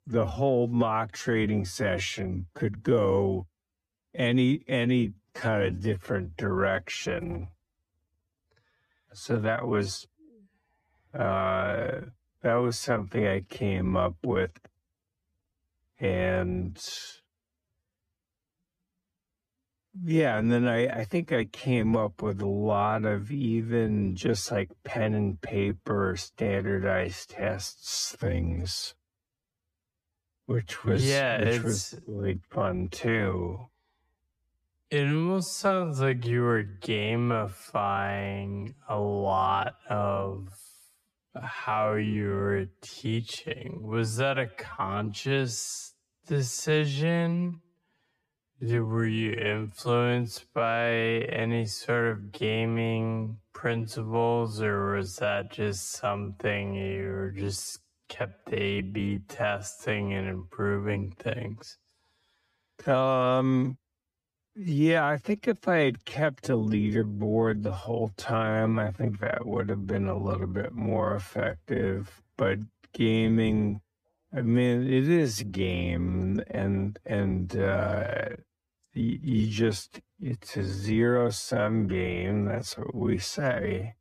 the whole mock trading session could go any any kind of different direction. So that was uh, that was something I came up with, and yeah, and then I, I think I came up with a lot of even just like pen and paper standardized tests things, which was yeah, which was really fun too. It almost sounds like you were gamifying a lot of. How you were teaching was that a conscious decision? were you influenced by any sort of gaming principles, or was that just something you were just kept a b testing and improving things? um yeah, I think if I had kept a leaderboard the whole time, I think that would have been a little bit more effective. but gaming i mean it is game and and uh you just it's a zero sum game that's what we say